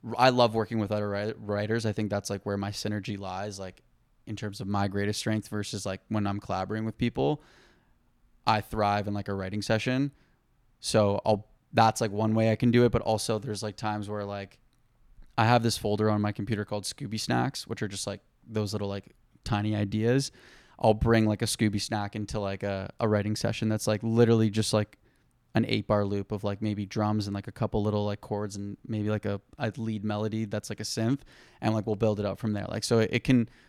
I love working with other writers. I think that's like where my synergy lies, like in terms of my greatest strength versus like when I'm collaborating with people. I thrive in like a writing session. So I'll, that's like one way I can do it. But also there's like times where like, I have this folder on my computer called Scooby Snacks, which are just like those little like tiny ideas. I'll bring like a Scooby Snack into like a a writing session that's like literally just like an eight bar loop of like maybe drums and like a couple little like chords and maybe like a, a lead melody that's like a synth and like we'll build it up from there. Like so it can